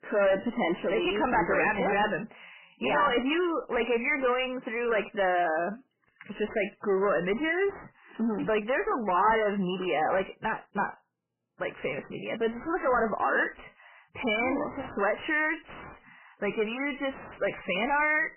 could potentially they could come back around it. and grab him you yeah. know if you like if you're going through like the just like google images mm-hmm. like there's a lot of media like not not like famous media but just like a lot of art pins oh, okay. sweatshirts like if you just like fan art oh